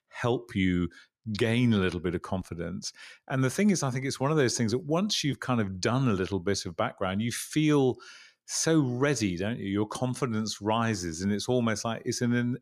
help you gain a little bit of confidence and the thing is i think it's one of those things that once you've kind of done a little bit of background you feel so ready don't you your confidence rises and it's almost like it's an,